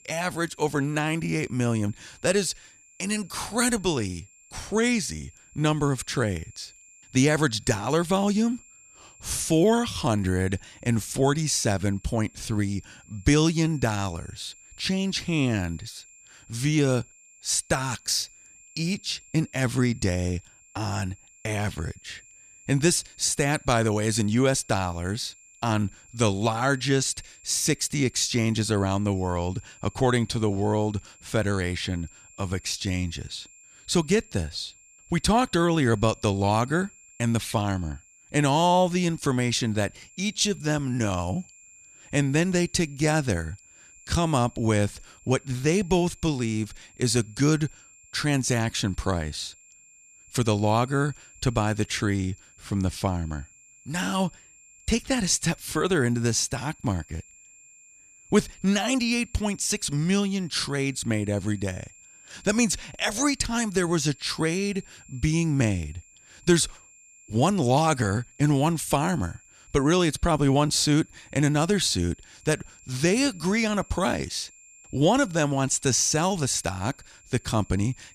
average over 98 million. That is an incredibly crazy number of trades. The average dollar volume $447.3 billion change hands via stocks each and every day on average. And this stat, by the way, is in US dollars on the largest 60 exchanges around the world, according to the World Federation of Exchanges. So, get this. We talked earlier about the logger and the farmer and all the information that each of them know. And then they together come up with what they both believe is a good transaction price. For the logger to buy the tree from the farmer. Now, take that a step further into the stock market. With 98.6 million trades made every day, that means every time there was a trade being made, there's one logger and one farmer, but really it's probably one suit and another suit that they agree on a price. One of them wants to sell the stock, the company,